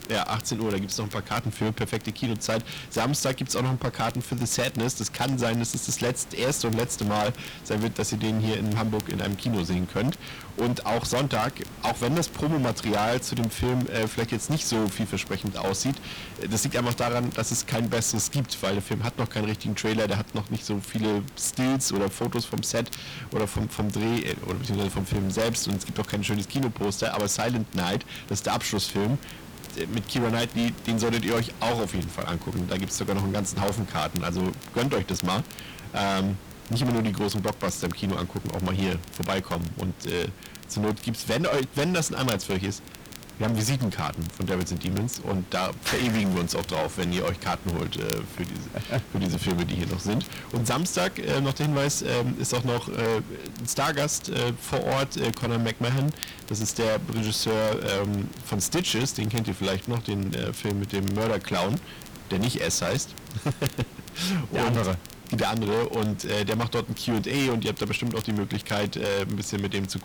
Ja, 18 Uhr, da gibt es noch ein paar Karten für perfekte Kinozeit. Samstag gibt es auch noch ein paar Karten für The Sadness. Das kann sein, das ist das letzte, erste und letzte Mal sein wird, dass ihr den hier in Hamburg in einem Kino sehen könnt. Und auch Sonntag, auch wenn das Promomaterial zu dem Film äh, vielleicht jetzt nicht so vielversprechend aussieht, das liegt einfach daran, dass es kein besseres gibt, weil der Film hat noch keinen richtigen Trailer, der hat noch nicht so viele Stills oder Fotos vom Set oder vom, vom Dreh äh, oder beziehungsweise vom Film selbst. Und es gibt auch kein schönes Kinoposter, aber Silent Night, das ist der Abschlussfilm mit Kira Knightley, den solltet ihr euch auch auf jeden Fall angucken. Da gibt es sogar noch einen ganzen Haufen Karten, also gönnt euch das mal. Ähm, nicht immer nur die großen Blockbuster im Kino angucken, auch mal hier vorbeikommen. Und äh, zur Not gibt wenn es, wenn das ein Anreiz für euch ist. Wir haben Visitenkarten von Devils and Demons und da verewigen wir uns auch drauf, wenn ihr euch Karten holt äh, für, diese, für diese Filme, die hier noch sind. Und Samstag, äh, noch der Hinweis, äh, ist auch noch äh, ein Stargast äh, vor Ort, äh, Connor McMahon. Das ist der Regisseur äh, von Stitches, den kennt ihr vielleicht noch, den äh, Film mit dem Mörder-Clown, der nicht S heißt. und der andere. Der andere und äh, der macht dort ein QA und ihr habt da bestimmt auch die Möglichkeit, äh, ein bisschen mit dem zu